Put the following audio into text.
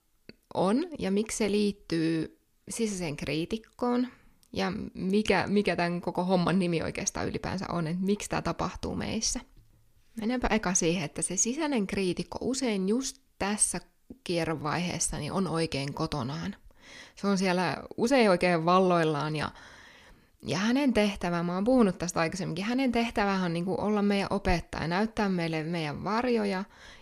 on. Ja miksi se liittyy sisäiseen kriitikkoon. Ja mikä, mikä tämän koko homman nimi oikeastaan ylipäänsä on. Että miksi tämä tapahtuu meissä. Mennäänpä eka siihen, että se sisäinen kriitikko usein just tässä vaiheessa, niin on oikein kotonaan. Se on siellä usein oikein valloillaan ja... Ja hänen tehtävään, mä oon puhunut tästä aikaisemminkin, hänen tehtävähän on niin olla meidän opettaja, näyttää meille meidän varjoja